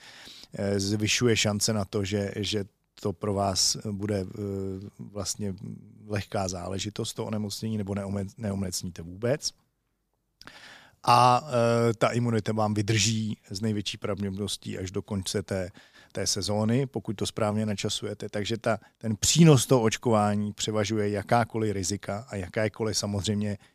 Zvyšuje šance na to, že, že to pro vás bude vlastně lehká záležitost to onemocnění nebo neomec, neomecníte vůbec. A e, ta imunita vám vydrží z největší pravděpodobností až do konce té, té sezóny, pokud to správně načasujete. Takže ta, ten přínos toho očkování převažuje jakákoliv rizika a jakákoliv samozřejmě